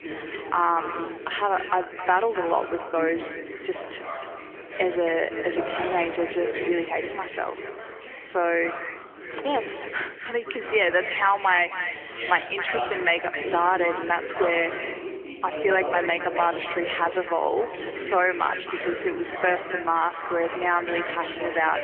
I had a, I battled a lot with those just as a as a teenager, just really hating myself. So yeah, it's funny because yeah, that's how my my interest in makeup started, and that's where. I feel like my makeup artistry has evolved so much because it was first a mask, whereas now I'm really passionate about